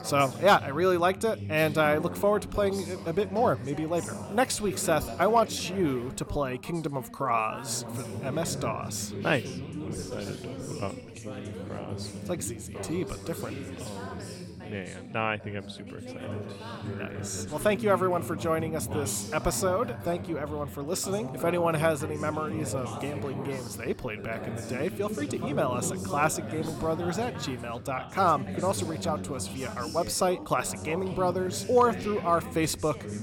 So yeah, I really liked it. And I look forward to playing it a bit more, maybe later. Next week, Seth, I want you to play Kingdom of Cross for MS DOS. Nice i'm excited about kingdom of kraz it's like zzt but different oh man now i think i'm super excited nice well thank you everyone for joining us this episode thank you everyone for listening if anyone has any memories of gambling games they played back in the day feel free to email us at classicgamingbrothers at gmail.com you can also reach out to us via our website classic gaming brothers or through our facebook